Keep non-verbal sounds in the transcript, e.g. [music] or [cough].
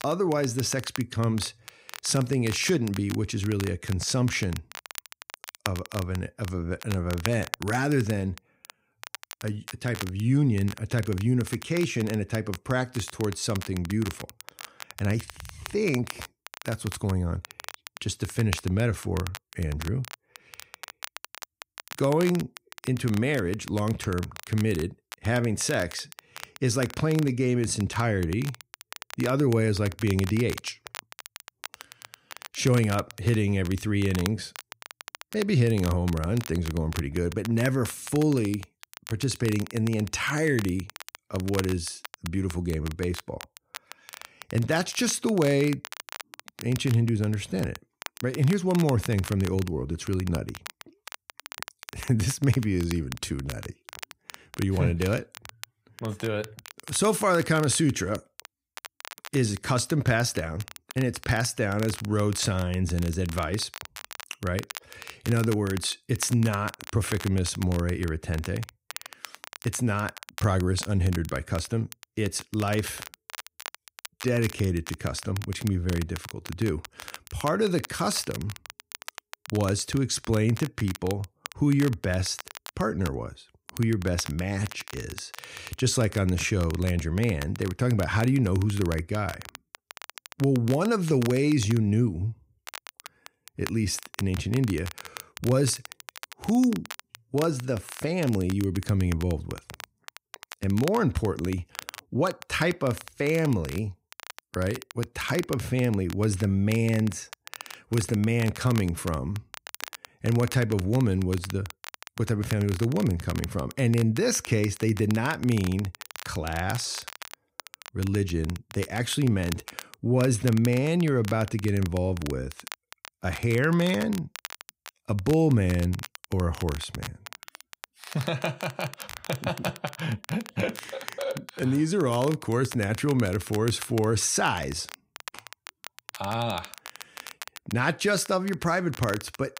Otherwise, the sex becomes something it shouldn't be, which is really a consumption of, of, an, of, an, of an event rather than a, a type of union, a type of unification, and a type of practice towards something beautiful. And I think that's what's going on. Just to finish the metaphor, Andrew, going into marriage long term, committed, having sex is like playing the game in its entirety. The other way is like being a DH, showing up, hitting every three innings, maybe hitting a home run, things are going pretty good, but never fully participating in the entirety of what is a beautiful game of baseball. And that's just the way ancient Hindus understand it. Right. And here's one more thing from the old world. It's really nutty. [laughs] This maybe is even too nutty, but you want [laughs] to do it? Let's do it. So far, the Kama Sutra is a custom passed down and it's passed down as road signs and as advice. Right. In other words, it's not proficamus more irritante, it's not progress unhindered by custom, it's life. Dedicated to custom, which can be very difficult to do. Part of the custom was to explain to people who your best partner was, who your best match is. Just like on the show, Land Your Man, they were talking about how do you know who's the right guy? Well, one of the ways you knew, at least in ancient India, was who was the family you were becoming involved with. And more importantly, what type of family. Right, what type of family was the man's? Was the man coming from, and what type of woman was the? What type of family was the woman coming from? And in this case, they did not mean class, religion. They actually meant: was the man you're about to get involved with a hair man, a bull man, or a horse man? [laughs] and these are all, of course, natural metaphors for size. Ah. Not just of your private parts, but